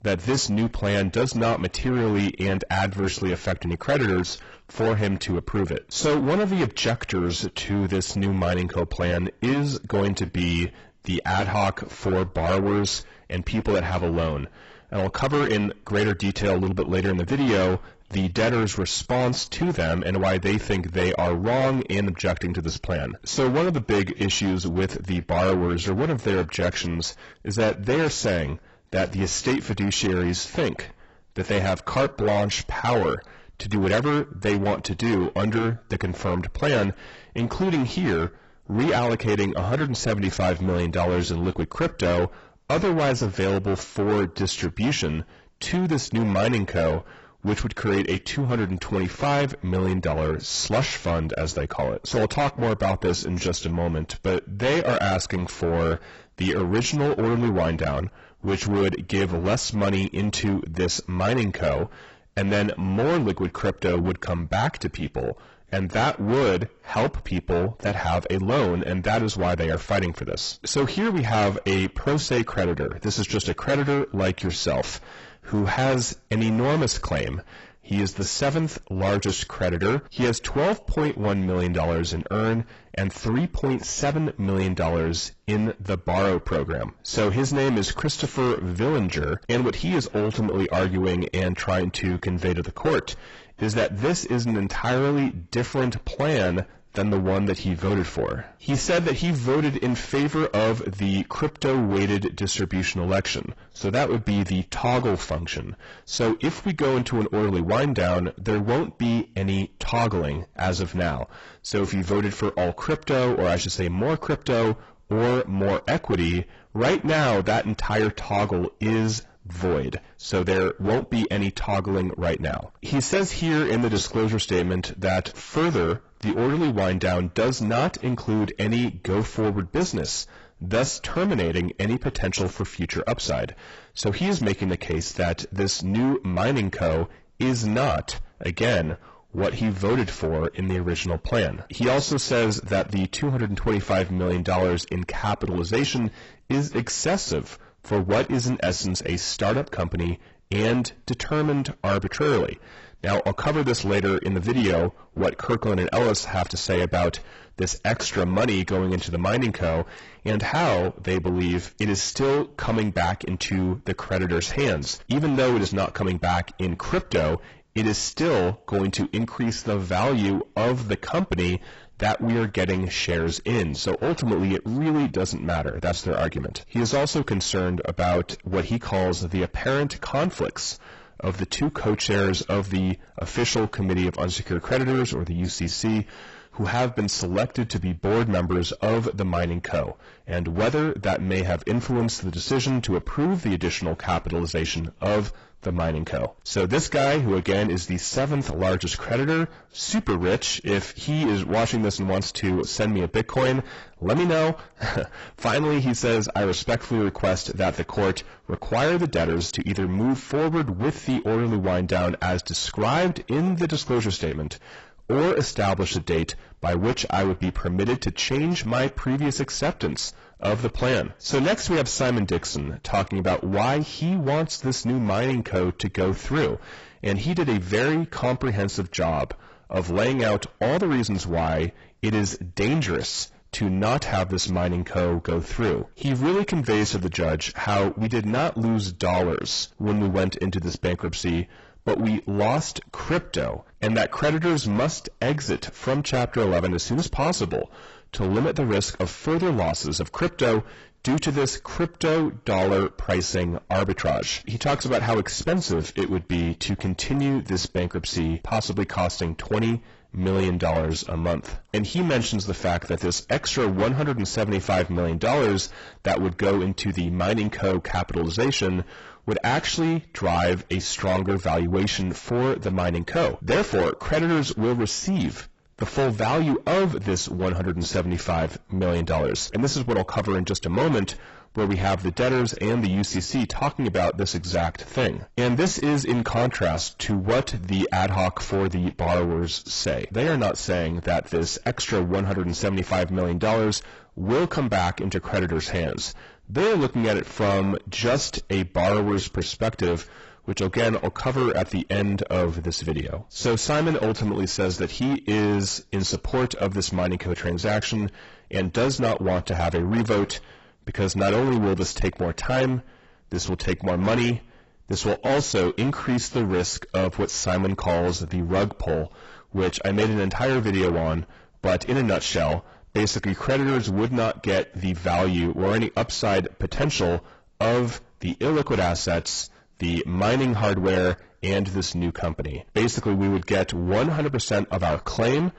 that this new plan does not materially and adversely affect any creditors for him to approve it. So, one of the objectors to this new mining co plan is going to be. The ad hoc for borrowers and people that have a loan. And I'll cover in greater detail a little bit later in the video the debtor's response to them and why they think they are wrong in objecting to this plan. So, one of the big issues with the borrowers or one of their objections is that they are saying that the estate fiduciaries think that they have carte blanche power to do whatever they want to do under the confirmed plan, including here. Reallocating $175 million in liquid crypto, otherwise available for distribution, to this new mining co, which would create a $225 million slush fund, as they call it. So I'll talk more about this in just a moment, but they are asking for the original orderly wind down, which would give less money into this mining co, and then more liquid crypto would come back to people. And that would help people that have a loan. And that is why they are fighting for this. So here we have a pro se creditor. This is just a creditor like yourself who has an enormous claim. He is the seventh largest creditor. He has $12.1 million in earn and $3.7 million in the borrow program. So his name is Christopher Villinger. And what he is ultimately arguing and trying to convey to the court. Is that this is an entirely different plan than the one that he voted for? He said that he voted in favor of the crypto weighted distribution election. So that would be the toggle function. So if we go into an orderly wind down, there won't be any toggling as of now. So if you voted for all crypto, or I should say more crypto, or more equity, right now that entire toggle is. Void, so there won't be any toggling right now. He says here in the disclosure statement that further the orderly wind down does not include any go forward business, thus terminating any potential for future upside. So he is making the case that this new mining co is not again what he voted for in the original plan. He also says that the 225 million dollars in capitalization is excessive. For what is in essence a startup company and determined arbitrarily. Now, I'll cover this later in the video what Kirkland and Ellis have to say about this extra money going into the mining co and how they believe it is still coming back into the creditors' hands. Even though it is not coming back in crypto, it is still going to increase the value of the company that we are getting shares in so ultimately it really doesn't matter that's their argument he is also concerned about what he calls the apparent conflicts of the two co-chairs of the official committee of unsecured creditors or the UCC who have been selected to be board members of the mining co and whether that may have influenced the decision to approve the additional capitalization of the mining co. So, this guy, who again is the seventh largest creditor, super rich, if he is watching this and wants to send me a Bitcoin, let me know. Finally, he says, I respectfully request that the court require the debtors to either move forward with the orderly wind down as described in the disclosure statement or establish a date by which I would be permitted to change my previous acceptance. Of the plan. So, next we have Simon Dixon talking about why he wants this new mining co to go through. And he did a very comprehensive job of laying out all the reasons why it is dangerous to not have this mining co go through. He really conveys to the judge how we did not lose dollars when we went into this bankruptcy, but we lost crypto, and that creditors must exit from Chapter 11 as soon as possible. To limit the risk of further losses of crypto due to this crypto dollar pricing arbitrage, he talks about how expensive it would be to continue this bankruptcy, possibly costing $20 million a month. And he mentions the fact that this extra $175 million that would go into the mining co capitalization would actually drive a stronger valuation for the mining co. Therefore, creditors will receive. The full value of this $175 million. And this is what I'll cover in just a moment, where we have the debtors and the UCC talking about this exact thing. And this is in contrast to what the ad hoc for the borrowers say. They are not saying that this extra $175 million will come back into creditors' hands. They are looking at it from just a borrower's perspective. Which again, I'll cover at the end of this video. So, Simon ultimately says that he is in support of this mining co transaction and does not want to have a revote because not only will this take more time, this will take more money, this will also increase the risk of what Simon calls the rug pull, which I made an entire video on. But in a nutshell, basically, creditors would not get the value or any upside potential of the illiquid assets. The mining hardware and this new company. Basically, we would get 100% of our claim,